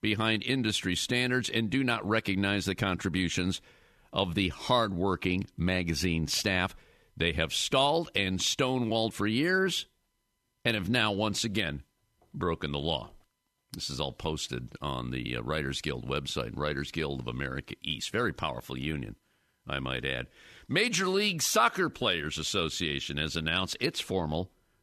behind industry standards and do not recognize the contributions of the hardworking magazine staff. They have stalled and stonewalled for years and have now once again broken the law. This is all posted on the uh, Writers Guild website, Writers Guild of America East, very powerful union, I might add. Major League Soccer Players Association has announced its formal